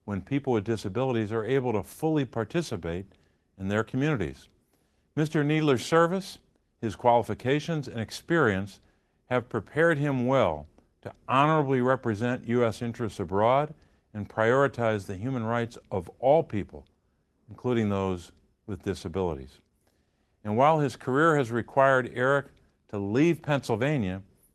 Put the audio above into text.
When people with disabilities are able to fully participate in their communities. Mr. Needler's service, his qualifications, and experience have prepared him well to honorably represent U.S. interests abroad and prioritize the human rights of all people, including those with disabilities. And while his career has required Eric to leave Pennsylvania,